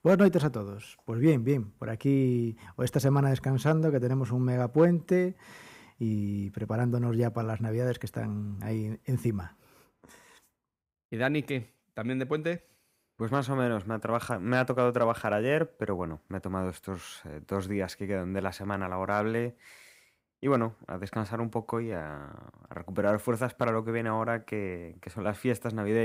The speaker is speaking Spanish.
Buenas noches a todos. Pues bien, bien. Por aquí, o esta semana descansando, que tenemos un megapuente y preparándonos ya para las navidades que están ahí encima. ¿Y Dani, qué? ¿También de puente? Pues más o menos, me ha, trabaja... me ha tocado trabajar ayer, pero bueno, me he tomado estos eh, dos días que quedan de la semana laborable. Y bueno, a descansar un poco y a, a recuperar fuerzas para lo que viene ahora, que... que son las fiestas